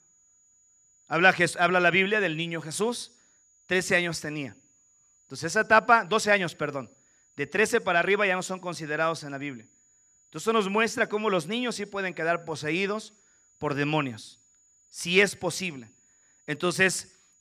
Habla, habla la Biblia del niño Jesús, 13 años tenía. Entonces esa etapa, 12 años, perdón, de 13 para arriba ya no son considerados en la Biblia. Entonces esto nos muestra cómo los niños sí pueden quedar poseídos por demonios, si es posible. Entonces,